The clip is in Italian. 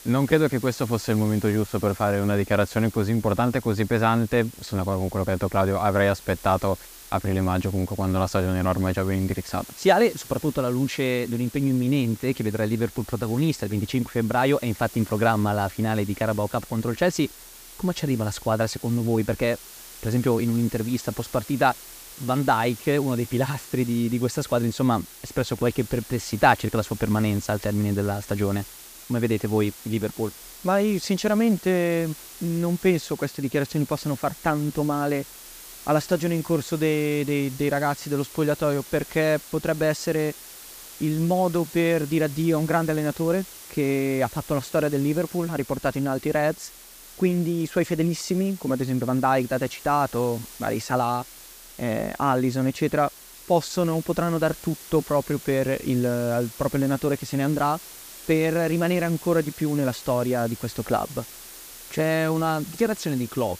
Non credo che questo fosse il momento giusto per fare una dichiarazione così importante, così pesante. Sono d'accordo con quello che ha detto Claudio. Avrei aspettato aprile-maggio, comunque quando la stagione enorme ormai già ben indirizzata. Sì, Ale, soprattutto alla luce di un impegno imminente che vedrà il Liverpool protagonista il 25 febbraio è, infatti in programma la finale di Carabao Cup contro il Chelsea, come ci arriva la squadra secondo voi? Perché... Per esempio, in un'intervista post-partita, Van Dijk, uno dei pilastri di, di questa squadra, ha espresso qualche perplessità circa la sua permanenza al termine della stagione. Come vedete voi il Liverpool? Ma io sinceramente non penso queste dichiarazioni possano far tanto male alla stagione in corso dei, dei, dei ragazzi dello spogliatoio, perché potrebbe essere il modo per dire addio a un grande allenatore che ha fatto la storia del Liverpool, ha riportato in alti reds, quindi i suoi fedelissimi, come ad esempio Van Dyke da te citato, Mari eh, Allison, eccetera, possono o potranno dar tutto proprio per il al proprio allenatore che se ne andrà per rimanere ancora di più nella storia di questo club? C'è una dichiarazione di